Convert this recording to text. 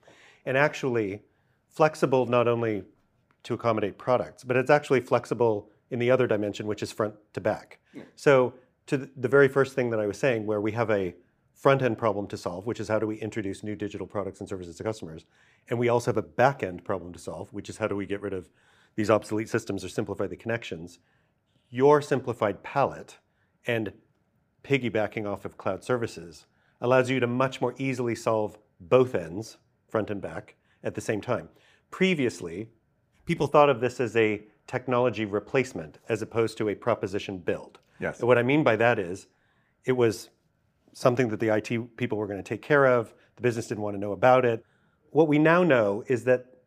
And actually, flexible not only to accommodate products, but it's actually flexible. In the other dimension, which is front to back. Yeah. So, to the very first thing that I was saying, where we have a front end problem to solve, which is how do we introduce new digital products and services to customers, and we also have a back end problem to solve, which is how do we get rid of these obsolete systems or simplify the connections, your simplified palette and piggybacking off of cloud services allows you to much more easily solve both ends, front and back, at the same time. Previously, people thought of this as a technology replacement as opposed to a proposition build. Yes. And what I mean by that is it was something that the IT people were going to take care of. The business didn't want to know about it. What we now know is that